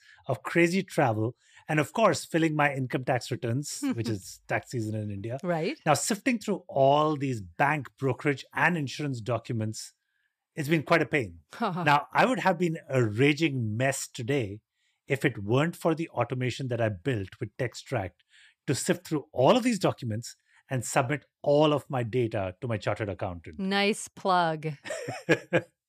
of crazy travel and of course filling my income tax returns which is tax season in india right now sifting through all these bank brokerage and insurance documents it's been quite a pain uh-huh. now i would have been a raging mess today if it weren't for the automation that i built with textract to sift through all of these documents and submit all of my data to my chartered accountant nice plug